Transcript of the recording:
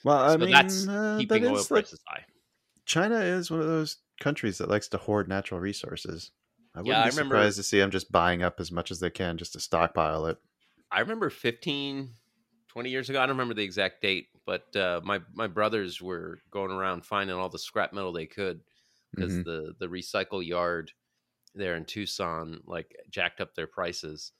Well, so, I mean that's uh, keeping that oil is the... prices high. China is one of those countries that likes to hoard natural resources i wouldn't yeah, I be surprised remember, to see them just buying up as much as they can just to stockpile it i remember 15 20 years ago i don't remember the exact date but uh, my my brothers were going around finding all the scrap metal they could because mm-hmm. the the recycle yard there in tucson like jacked up their prices